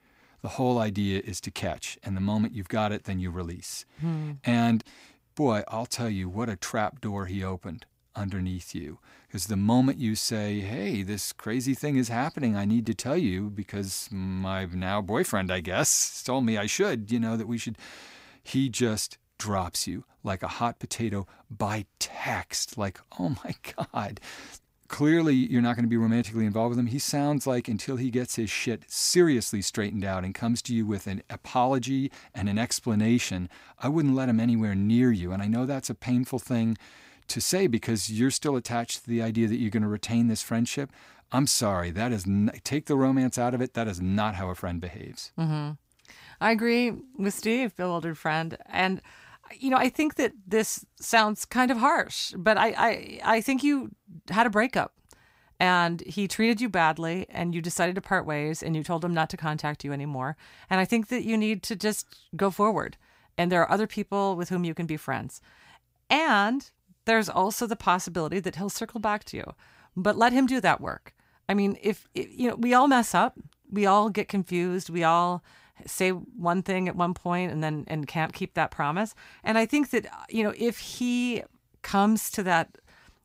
The whole idea is to catch. And the moment you've got it, then you release. Mm. And boy, I'll tell you what a trap door he opened underneath you. Because the moment you say, hey, this crazy thing is happening, I need to tell you, because my now boyfriend, I guess, told me I should, you know, that we should. He just drops you like a hot potato by text like oh my god clearly you're not going to be romantically involved with him he sounds like until he gets his shit seriously straightened out and comes to you with an apology and an explanation i wouldn't let him anywhere near you and i know that's a painful thing to say because you're still attached to the idea that you're going to retain this friendship i'm sorry that is n- take the romance out of it that is not how a friend behaves mm-hmm. i agree with steve older friend and you know, I think that this sounds kind of harsh, but I, I I think you had a breakup, and he treated you badly, and you decided to part ways, and you told him not to contact you anymore. And I think that you need to just go forward, and there are other people with whom you can be friends. And there's also the possibility that he'll circle back to you. But let him do that work. I mean, if, if you know we all mess up, we all get confused. We all, Say one thing at one point and then and can't keep that promise. And I think that you know, if he comes to that